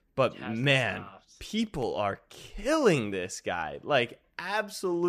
But yes, man, people are killing this guy. Like